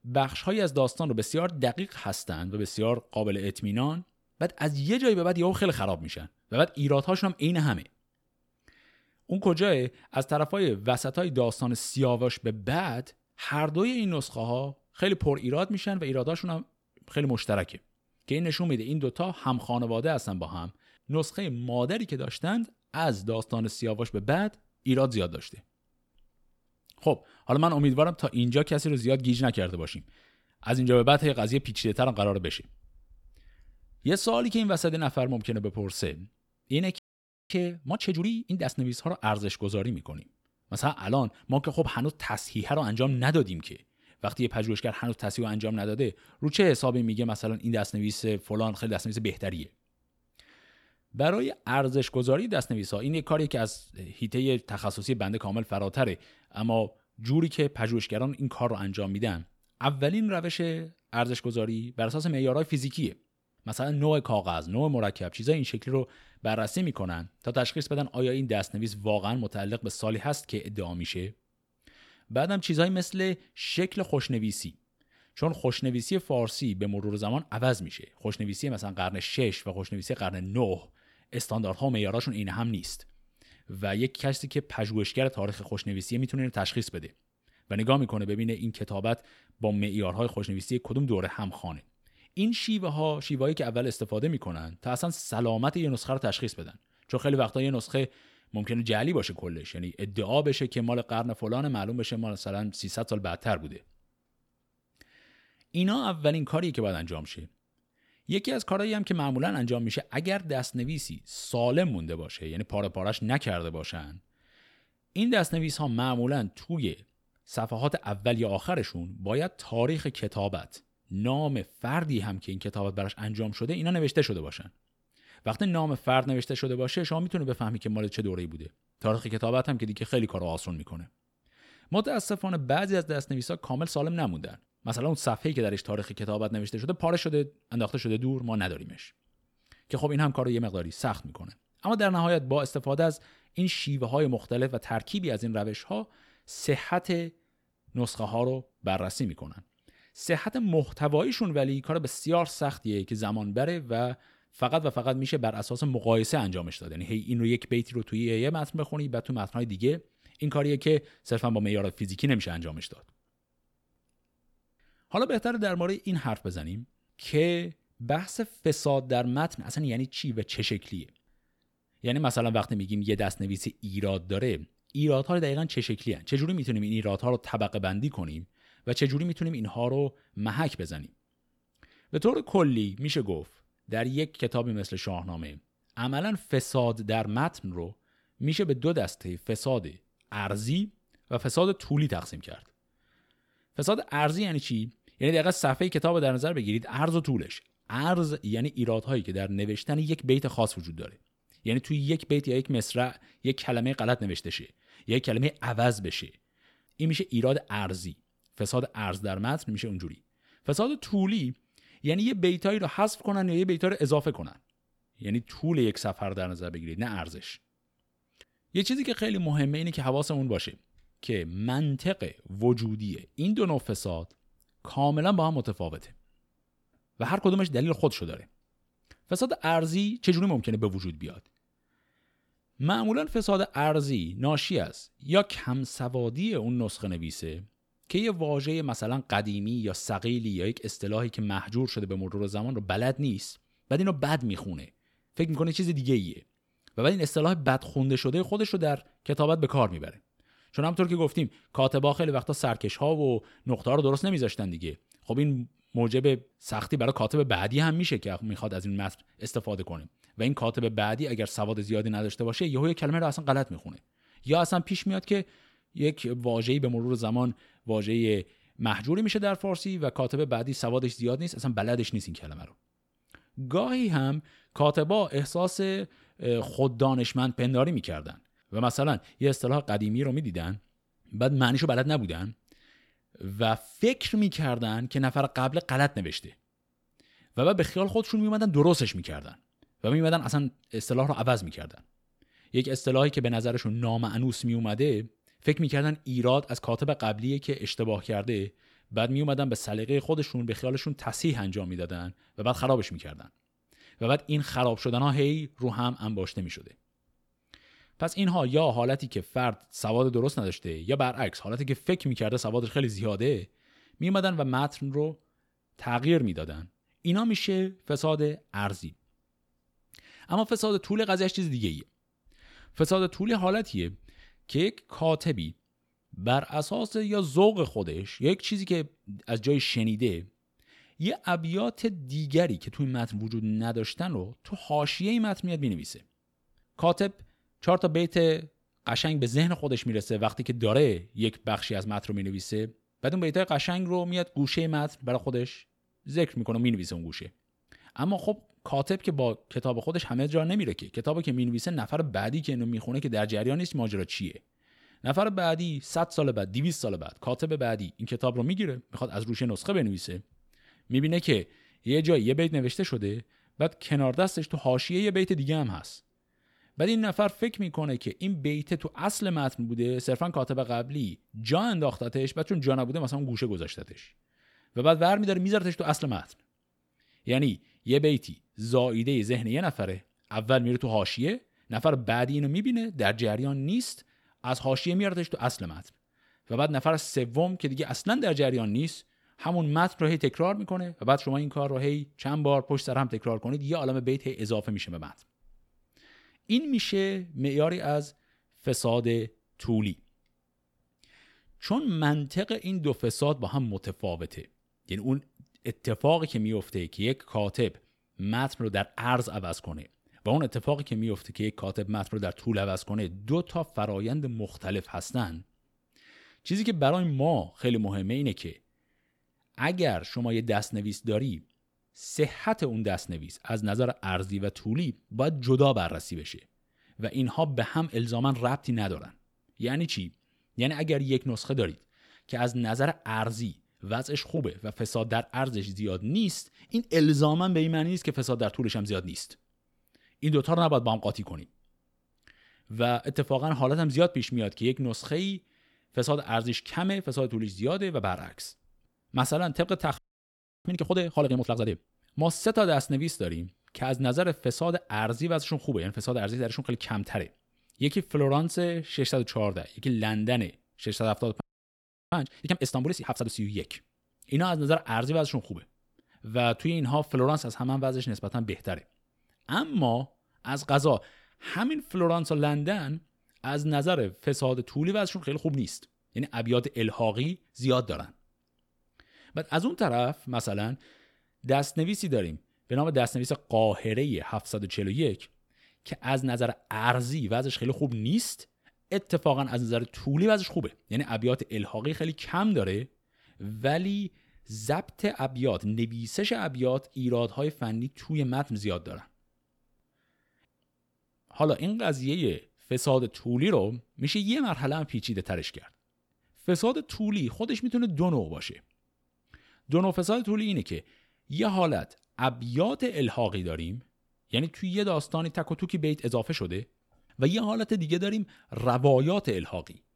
بخشهایی از داستان رو بسیار دقیق هستن و بسیار قابل اطمینان بعد از یه جایی به بعد یا خیلی خراب میشن و بعد ایرادهاشون هم عین همه اون کجای از طرفای وسطای داستان سیاوش به بعد هر دوی این نسخه ها خیلی پر ایراد میشن و ایراداشون هم خیلی مشترکه که این نشون میده این دوتا هم خانواده هستن با هم نسخه مادری که داشتند از داستان سیاوش به بعد ایراد زیاد داشته خب حالا من امیدوارم تا اینجا کسی رو زیاد گیج نکرده باشیم از اینجا به بعد هی قضیه پیچیده قرار بشه یه سوالی که این وسط نفر ممکنه بپرسه اینه که ما چجوری این دستنویس ها رو ارزش گذاری میکنیم مثلا الان ما که خب هنوز تصحیحه رو انجام ندادیم که وقتی یه پژوهشگر هنوز تصحیح رو انجام نداده رو چه حسابی میگه مثلا این دستنویس فلان خیلی دستنویس بهتریه برای ارزش گذاری دستنویس ها این کاری که از حیطه تخصصی بنده کامل فراتره اما جوری که پژوهشگران این کار رو انجام میدن اولین روش ارزش گذاری بر اساس معیارهای فیزیکیه مثلا نوع کاغذ نوع مرکب چیزای این شکلی رو بررسی میکنن تا تشخیص بدن آیا این دستنویس واقعا متعلق به سالی هست که ادعا میشه بعدم چیزایی مثل شکل خوشنویسی چون خوشنویسی فارسی به مرور زمان عوض میشه خوشنویسی مثلا قرن 6 و خوشنویسی قرن 9 استانداردها و این هم نیست و یک کسی که پژوهشگر تاریخ خوشنویسی میتونه تشخیص بده و نگاه میکنه ببینه این کتابت با معیارهای خوشنویسی کدوم دوره هم خانه. این شیوه ها شیبه هایی که اول استفاده میکنن تا اصلا سلامت یه نسخه رو تشخیص بدن چون خیلی وقتا یه نسخه ممکنه جعلی باشه کلش یعنی ادعا بشه که مال قرن فلان معلوم بشه مال مثلا 300 سال بعدتر بوده اینا اولین کاریه که باید انجام شه یکی از کارهایی هم که معمولا انجام میشه اگر دستنویسی سالم مونده باشه یعنی پاره پارش نکرده باشن این دستنویس ها معمولا توی صفحات اول یا آخرشون باید تاریخ کتابت نام فردی هم که این کتابت براش انجام شده اینا نوشته شده باشن وقتی نام فرد نوشته شده باشه شما میتونه بفهمی که مال چه دوره‌ای بوده تاریخ کتابت هم که دیگه خیلی کارو آسان میکنه متاسفانه بعضی از دست نویسا کامل سالم نموندن مثلا اون صفحه‌ای که درش تاریخ کتابت نوشته شده پاره شده انداخته شده دور ما نداریمش که خب این هم کارو یه مقداری سخت میکنه اما در نهایت با استفاده از این شیوه های مختلف و ترکیبی از این روش ها صحت نسخه ها رو بررسی میکنن صحت محتواییشون ولی کار بسیار سختیه که زمان بره و فقط و فقط میشه بر اساس مقایسه انجامش داد یعنی هی این رو یک بیتی رو توی یه متن بخونی بعد تو های دیگه این کاریه که صرفا با معیار فیزیکی نمیشه انجامش داد حالا بهتر در مورد این حرف بزنیم که بحث فساد در متن اصلا یعنی چی و چه شکلیه یعنی مثلا وقتی میگیم یه دستنویس ایراد داره ایرادها دقیقاً چه شکلیه چه جوری میتونیم این ایرادها رو طبقه بندی کنیم و چه جوری میتونیم اینها رو محک بزنیم به طور کلی میشه گفت در یک کتابی مثل شاهنامه عملا فساد در متن رو میشه به دو دسته فساد ارزی و فساد طولی تقسیم کرد فساد ارزی یعنی چی یعنی دقیقا صفحه کتاب رو در نظر بگیرید ارز و طولش ارز یعنی ایرادهایی که در نوشتن یک بیت خاص وجود داره یعنی توی یک بیت یا یک مصرع یک کلمه غلط نوشته شه یا یک کلمه عوض بشه این میشه ایراد ارزی فساد ارز در متن میشه اونجوری فساد طولی یعنی یه بیتایی رو حذف کنن یا یه بیتایی رو اضافه کنن یعنی طول یک سفر در نظر بگیرید نه ارزش یه چیزی که خیلی مهمه اینه که حواسمون باشه که منطق وجودی این دو نوع فساد کاملا با هم متفاوته و هر کدومش دلیل خودشو داره فساد ارزی چجوری ممکنه به وجود بیاد معمولا فساد ارزی ناشی از یا کم اون نسخه نویسه که یه واژه مثلا قدیمی یا سقیلی یا یک اصطلاحی که محجور شده به مرور زمان رو بلد نیست بعد رو بد میخونه فکر میکنه چیز دیگه ایه و بعد این اصطلاح بد خونده شده خودش رو در کتابت به کار میبره چون همطور که گفتیم کاتبا خیلی وقتا سرکش ها و نقطه رو درست نمیذاشتن دیگه خب این موجب سختی برای کاتب بعدی هم میشه که میخواد از این متن استفاده کنه و این کاتب بعدی اگر سواد زیادی نداشته باشه یهو کلمه رو اصلا غلط میخونه یا اصلا پیش میاد که یک واژه‌ای به مرور زمان واژه محجوری میشه در فارسی و کاتبه بعدی سوادش زیاد نیست اصلا بلدش نیست این کلمه رو گاهی هم کاتبا احساس خود دانشمند پنداری میکردن و مثلا یه اصطلاح قدیمی رو میدیدن بعد معنیش رو بلد نبودن و فکر میکردن که نفر قبل غلط نوشته و بعد به خیال خودشون میومدن درستش میکردن و میومدن اصلا اصطلاح رو عوض میکردن یک اصطلاحی که به نظرشون نامعنوس میومده فکر میکردن ایراد از کاتب قبلیه که اشتباه کرده بعد می اومدن به سلیقه خودشون به خیالشون تصحیح انجام میدادن و بعد خرابش میکردن و بعد این خراب شدن ها هی رو هم انباشته میشده پس اینها یا حالتی که فرد سواد درست نداشته یا برعکس حالتی که فکر میکرده سوادش خیلی زیاده می اومدن و متن رو تغییر میدادن اینا میشه فساد ارزی اما فساد طول قضیه چیز دیگه ایه. فساد طول حالتیه که یک کاتبی بر اساس یا ذوق خودش یا یک چیزی که از جای شنیده یه ابیات دیگری که توی متن وجود نداشتن رو تو حاشیه متن میاد مینویسه کاتب چهار تا بیت قشنگ به ذهن خودش میرسه وقتی که داره یک بخشی از متن رو مینویسه بعد اون بیتای قشنگ رو میاد گوشه متن برای خودش ذکر میکنه و مینویسه اون گوشه اما خب کاتب که با کتاب خودش همه جا نمیره که کتابی می که مینویسه نفر بعدی که اینو میخونه که در جریان نیست ماجرا چیه نفر بعدی 100 سال بعد 200 سال بعد کاتب بعدی این کتاب رو میگیره میخواد از روش نسخه بنویسه میبینه که یه جای یه بیت نوشته شده بعد کنار دستش تو حاشیه یه بیت دیگه هم هست بعد این نفر فکر میکنه که این بیت تو اصل متن بوده صرفا کاتب قبلی جا انداختتش بعد چون بوده مثلا گوشه گذاشتتش و بعد برمی میذارهش می تو اصل متن یعنی یه بیتی زایده ذهن یه نفره اول میره تو حاشیه نفر بعدی اینو میبینه در جریان نیست از حاشیه میردش تو اصل متن و بعد نفر سوم که دیگه اصلا در جریان نیست همون متن رو هی تکرار میکنه و بعد شما این کار رو هی چند بار پشت سر هم تکرار کنید یه عالم بیت هی اضافه میشه به متن این میشه معیاری از فساد طولی چون منطق این دو فساد با هم متفاوته یعنی اون اتفاقی که میفته که یک کاتب متن رو در ارز عوض کنه و اون اتفاقی که میفته که یک کاتب متن رو در طول عوض کنه دو تا فرایند مختلف هستن چیزی که برای ما خیلی مهمه اینه که اگر شما یه دستنویس داری صحت اون دستنویس از نظر ارزی و طولی باید جدا بررسی بشه و اینها به هم الزاما ربطی ندارن یعنی چی یعنی اگر یک نسخه دارید که از نظر ارزی وضعش خوبه و فساد در ارزش زیاد نیست این الزاما به این معنی نیست که فساد در طولش هم زیاد نیست این دوتا رو نباید با هم قاطی کنیم و اتفاقاً حالت هم زیاد پیش میاد که یک نسخه ای فساد ارزش کمه فساد طولش زیاده و برعکس مثلا طبق تخمینی که خود خالقی مطلق زده ما سه تا دست دستنویس داریم که از نظر فساد ارزی وضعشون خوبه یعنی فساد ارزی درشون خیلی کمتره یکی فلورانس 614 یکی لندن 675 یکم استانبول 731 اینا از نظر ارزی وضعشون خوبه و توی اینها فلورانس از همان وضعش نسبتا بهتره اما از قضا همین فلورانس و لندن از نظر فساد طولی وضعشون خیلی خوب نیست یعنی ابیات الحاقی زیاد دارن و از اون طرف مثلا دستنویسی داریم به نام دستنویس قاهره 741 که از نظر ارزی وضعش خیلی خوب نیست اتفاقا از نظر طولی وزش خوبه یعنی ابیات الحاقی خیلی کم داره ولی ضبط ابیات نویسش ابیات ایرادهای فنی توی متن زیاد دارن حالا این قضیه فساد طولی رو میشه یه مرحله هم پیچیده ترش کرد فساد طولی خودش میتونه دو نوع باشه دو نوع فساد طولی اینه که یه حالت ابیات الحاقی داریم یعنی توی یه داستانی تک و توکی بیت اضافه شده و یه حالت دیگه داریم روایات